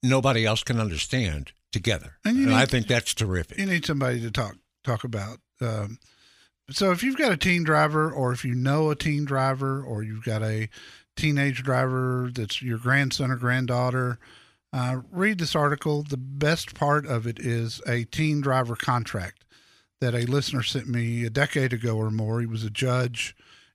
nobody else can understand together. and, and need, I think that's terrific. You need somebody to talk talk about. Um, so if you've got a teen driver or if you know a teen driver or you've got a teenage driver that's your grandson or granddaughter, uh, read this article. The best part of it is a teen driver contract that a listener sent me a decade ago or more. He was a judge.